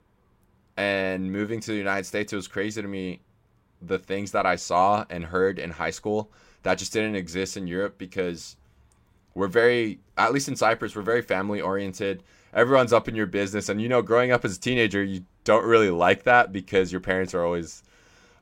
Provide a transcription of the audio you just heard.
and moving to the United States, it was crazy to me the things that I saw and heard in high school. That just didn't exist in Europe because we're very, at least in Cyprus, we're very family oriented. Everyone's up in your business, and you know, growing up as a teenager, you don't really like that because your parents are always